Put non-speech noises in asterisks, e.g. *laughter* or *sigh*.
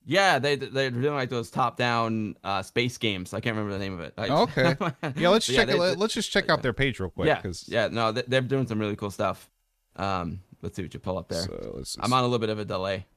yeah they they doing really like those top-down uh space games i can't remember the name of it just, okay *laughs* yeah let's so check yeah, they, it, let's just check uh, out their page real quick yeah yeah no they, they're doing some really cool stuff um let's see what you pull up there so i'm on a little bit of a delay